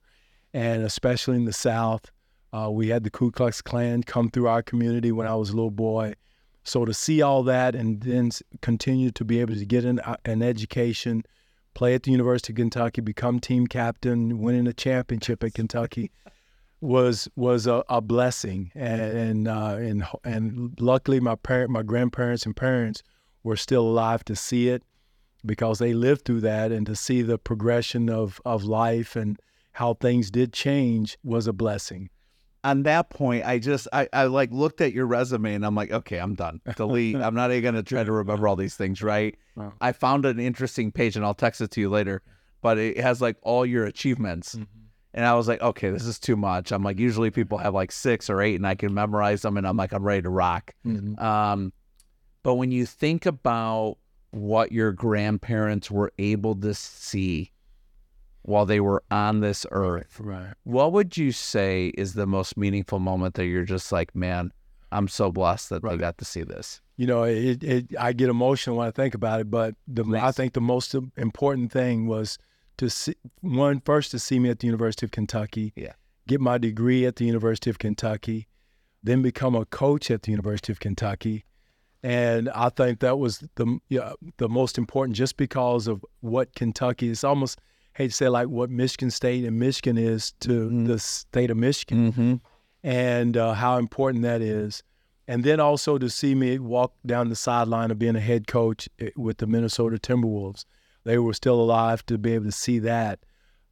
And especially in the South, uh, we had the Ku Klux Klan come through our community when I was a little boy. So to see all that, and then continue to be able to get an, uh, an education, play at the University of Kentucky, become team captain, winning a championship at Kentucky, was was a, a blessing. And and, uh, and and luckily, my parent, my grandparents and parents were still alive to see it because they lived through that and to see the progression of of life and. How things did change was a blessing. On that point, I just I, I like looked at your resume and I'm like, okay, I'm done. Delete. I'm not even going to try to remember all these things, right? Wow. I found an interesting page and I'll text it to you later. But it has like all your achievements, mm-hmm. and I was like, okay, this is too much. I'm like, usually people have like six or eight, and I can memorize them. And I'm like, I'm ready to rock. Mm-hmm. Um, but when you think about what your grandparents were able to see. While they were on this earth. Right. What would you say is the most meaningful moment that you're just like, man, I'm so blessed that I right. got to see this? You know, it, it, I get emotional when I think about it, but the, nice. I think the most important thing was to see, one, first to see me at the University of Kentucky, yeah. get my degree at the University of Kentucky, then become a coach at the University of Kentucky. And I think that was the, you know, the most important just because of what Kentucky is almost. I hate to say like what Michigan State and Michigan is to mm-hmm. the state of Michigan mm-hmm. and uh, how important that is. And then also to see me walk down the sideline of being a head coach with the Minnesota Timberwolves. They were still alive to be able to see that